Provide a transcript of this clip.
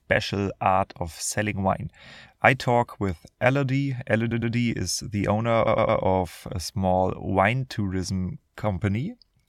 art of selling wine. I talk with Elodie. Elodie is the owner of a small wine tourism company